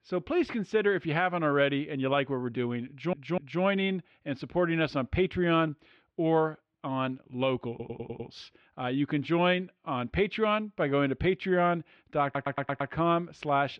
so please consider if you haven't already and you like what we're doing joining and supporting us on patreon or on locals uh, you can join on patreon by going to patreon.com slash